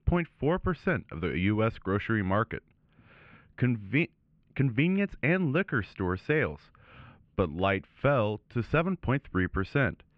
8.4% of the US grocery market Conve- convenience and liquor store sales, but Light fell to 7.3%.